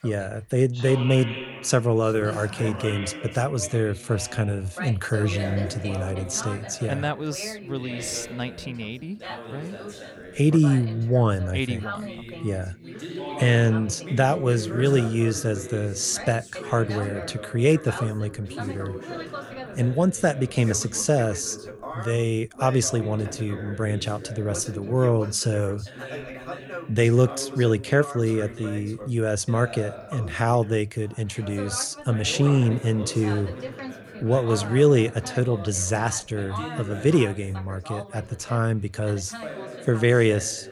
yeah they they'd made, several other arcade games but that was their first kind of incursion to the United States yeah and that was released 1980 right 81 or- i 81. think 81 okay yeah and that was really used as the spec hardware to create the family computer right and once that became a success they obviously wanted to branch out to the rest of the world so they looked really carefully at the US market and how they could introduce a machine into what was really a total disaster of a video game market at the time, because for various,